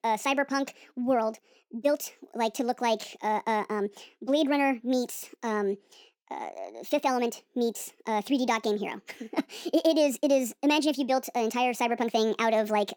a uh, cyberpunk world built like to look like, uh, uh um, Blade Runner meets, um, uh, fifth element meets, a uh, 3d dot game hero it, it is it is imagine if you built an entire cyberpunk thing out of like